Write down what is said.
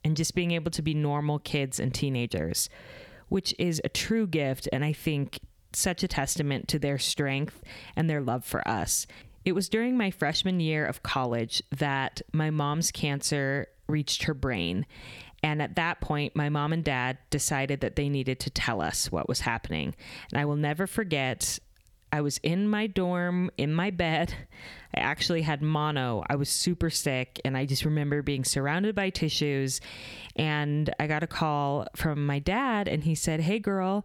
and just being able to be normal kids and teenagers, which is a true gift and I think such a testament to their strength and their love for us. It was during my freshman year of college that my mom's cancer. Reached her brain. And at that point, my mom and dad decided that they needed to tell us what was happening. And I will never forget, I was in my dorm in my bed. I actually had mono, I was super sick. And I just remember being surrounded by tissues. And I got a call from my dad, and he said, Hey, girl,